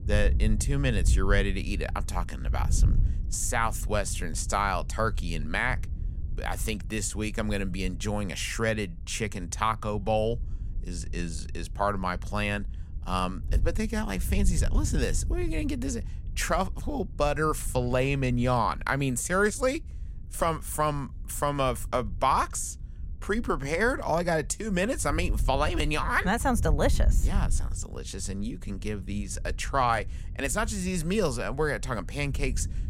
that in two minutes you're ready to eat it. I'm talking about some southwestern style turkey and Mac. But I think this week I'm gonna be enjoying a shredded chicken taco bowl is is is part of my plan. Um, but they got like fancy stuff. Listen to this. we are you gonna get this? truffle butter filet mignon. I mean seriously from from from a, a box Pre-prepared, all I got it two minutes. I'm eating filet mignon. That sounds delicious. Yeah, it sounds delicious. And you can give these a try. And it's not just these meals, we're talking pancakes,